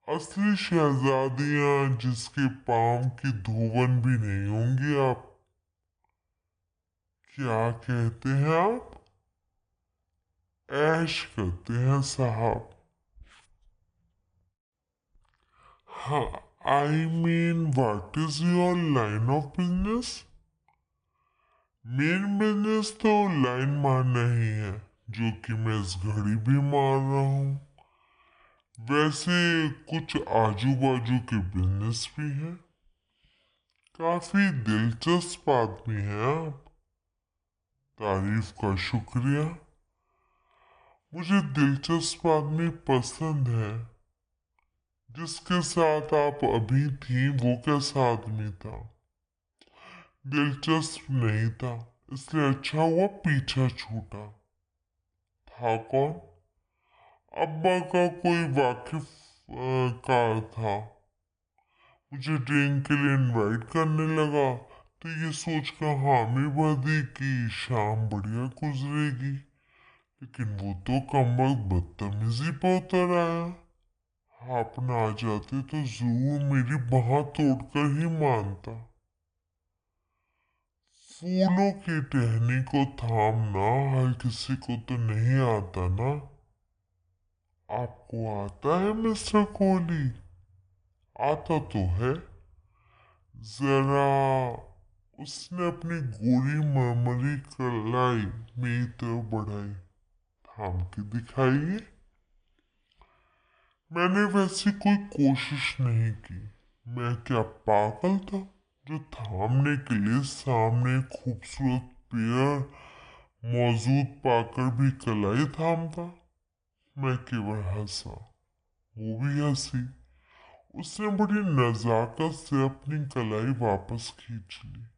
असली शहजादियाँ जिसके पाम की धोवन भी नहीं होंगी आप क्या कहते है आप? करते हैं आप ऐश कहते हैं साहब हाँ I mean what is your line of business main business तो लाइन मारना ही है जो कि मैं इस घड़ी भी मार रहा हूँ वैसे कुछ आजू बाजू के बिजनेस भी हैं काफ़ी दिलचस्प आदमी हैं आप तारीफ़ का शुक्रिया मुझे दिलचस्प आदमी पसंद है जिसके साथ आप अभी थीं वो कैसा आदमी था दिलचस्प नहीं था इसलिए अच्छा हुआ पीछा छूटा था कौन अब्बा का कोई वाकिफ आ, का था मुझे ड्रिंक के लिए इनवाइट करने लगा तो ये सोच का हामी भर दी कि शाम बढ़िया गुजरेगी लेकिन वो तो कमबख्त बदतमीजी पर उतर आया हाप ना आ जाते तो ज़रूर मेरी बांह तोड़कर ही मानता फूलों की टहनी को थामना हर किसी को तो नहीं आता ना आपको आता है मिस्टर कोहली आता तो है ज़रा उसने अपनी गोरी मरमरी कलाई मेरी तरफ तो बढ़ाई थाम के दिखाइए मैंने वैसी कोई कोशिश नहीं की मैं क्या पागल था जो थामने के लिए सामने खूबसूरत पेयर मौजूद पाकर भी कलाई थामता था। मैं केवल हंसा वो भी हंसी उसने बड़ी नज़ाकत से अपनी कलाई वापस खींच ली